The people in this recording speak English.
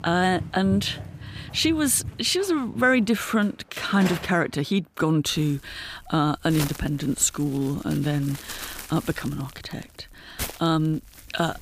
and she was she was a very different kind of character he 'd gone to uh, an independent school and then uh, become an architect um,